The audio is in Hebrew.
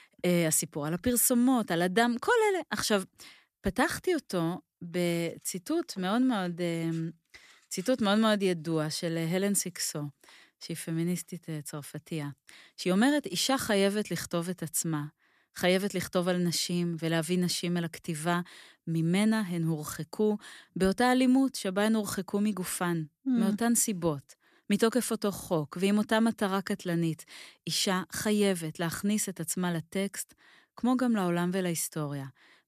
הסיפור על הפרסומות, על הדם, כל אלה. עכשיו, פתחתי אותו בציטוט מאוד מאוד ציטוט מאוד מאוד ידוע של הלן סיקסו, שהיא פמיניסטית צרפתייה, שהיא אומרת, אישה חייבת לכתוב את עצמה. חייבת לכתוב על נשים ולהביא נשים אל הכתיבה ממנה הן הורחקו באותה אלימות שבה הן הורחקו מגופן, mm. מאותן סיבות, מתוקף אותו חוק ועם אותה מטרה קטלנית. אישה חייבת להכניס את עצמה לטקסט, כמו גם לעולם ולהיסטוריה,